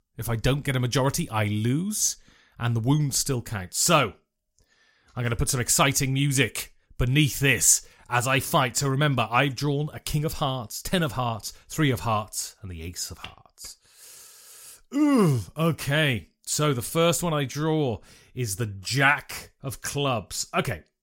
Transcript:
If I don't get a majority, I lose, and the wounds still count. So, I'm going to put some exciting music beneath this as I fight. So remember, I've drawn a king of hearts, ten of hearts, three of hearts, and the ace of hearts. Ooh. Okay. So the first one I draw. Is the Jack of Clubs okay?